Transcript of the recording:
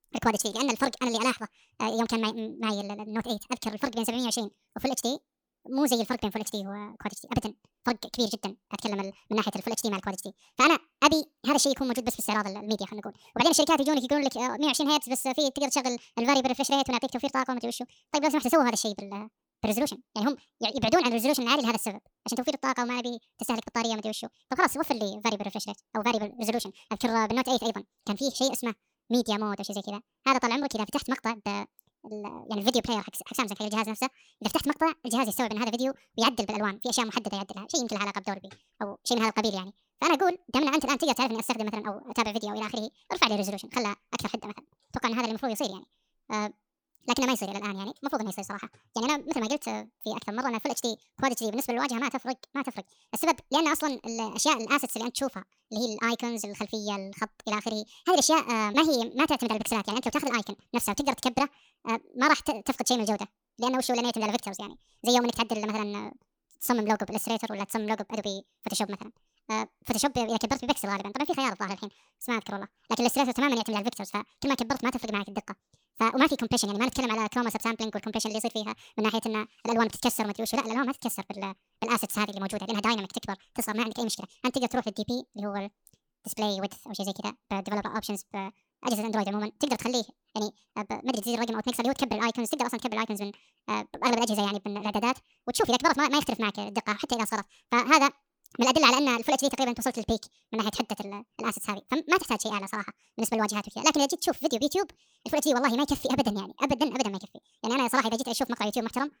الكواد اتش دي لان الفرق انا اللي الاحظه يوم كان معي معي النوت 8 اذكر الفرق بين 720 وفول اتش دي مو زي الفرق بين فول اتش دي وكواد اتش دي ابدا فرق كبير جدا اتكلم من ناحيه الفل اتش دي مع الكواد اتش دي فانا ابي هذا الشيء يكون موجود بس في استعراض الميديا خلينا نقول وبعدين الشركات يجونك يقولون لك 120 هرتز بس في تقدر تشغل الفاريبل ريفرش ريت ونعطيك توفير طاقه وما ادري وشو طيب لو سمحت سووا هذا الشيء بال بالريزولوشن يعني هم يبعدون عن الريزولوشن العالي لهذا السبب عشان توفير الطاقه وما نبي تستهلك بطاريه وما ادري وشو طب خلاص وفر لي فاريبل ريفرش ريت او فاريبل ريزولوشن اذكر بالنوت 8 ايضا كان فيه شيء اسمه ميديا مود او شيء زي كذا هذا طال عمرك اذا فتحت مقطع يعني الفيديو بلاير حق حق سامسونج حق الجهاز نفسه اذا فتحت مقطع الجهاز يستوعب ان هذا فيديو ويعدل بالالوان في اشياء محدده يعدلها شيء يمكن له علاقه بدولبي او شيء من هذا القبيل يعني فانا اقول دام ان انت الان تقدر تعرف اني استخدم مثلا او اتابع فيديو أو الى اخره ارفع لي ريزولوشن خلى اكثر حده مثلا اتوقع ان هذا اللي المفروض يصير يعني أه لكنه ما يصير الى الان يعني المفروض انه يصير صراحه يعني انا مثل ما قلت في اكثر مره ان فل اتش دي كواد اتش دي بالنسبه للواجهه ما تفرق ما تفرق السبب لان اصلا الاشياء الاسيتس اللي انت تشوفها اللي هي الايكونز الخلفيه الخط الى اخره هذه الاشياء ما هي ما تعتمد على البكسلات يعني انت لو تاخذ الايكون نفسها وتقدر تكبره ما راح تفقد شيء من الجوده لانه وشو لانه يعتمد على فيكتورز يعني زي يوم انك تعدل مثلا تصمم لوجو بالستريتر ولا تصمم لوجو بادوبي فوتوشوب مثلا فوتوشوب اذا كبرت ببكسل غالبا طبعا في خيار الظاهر الحين بس ما اذكر والله لكن الاستريسر تماما يعتمد على الفيكتورز فكل ما كبرت ما تفرق معك الدقة ف... وما في كومبريشن يعني ما نتكلم على كروم سب سامبلينج والكومبريشن اللي يصير فيها من ناحية أن الألوان بتتكسر وما أدري لا الألوان ما تتكسر بال... بالأسيتس هذه اللي موجودة لأنها دايناميك تكبر تصغر ما عندك أي مشكلة أنت تقدر تروح للدي بي اللي هو الديسبلاي ويدث أو شيء زي كذا بديفلوبر أوبشنز بأجهزة أندرويد عموما تقدر تخليه يعني ما ادري تزيد الرقم او تنقصه اللي هو تكبر الايكونز تقدر اصلا تكبر الايكونز من اغلب الاجهزه يعني من الاعدادات وتشوف اذا كبرت ما, ما يختلف معك الدقه حتى اذا صغرت فهذا من الادله على ان الفول اتش دي تقريبا توصلت للبيك من ناحيه حده الاسيتس هذه فما تحتاج شيء اعلى صراحه بالنسبه للواجهات وكذا لكن اذا جيت تشوف فيديو بيوتيوب الفول اتش دي والله ما يكفي ابدا يعني ابدا ابدا ما يكفي يعني انا صراحه اذا جيت اشوف مقطع يوتيوب محترم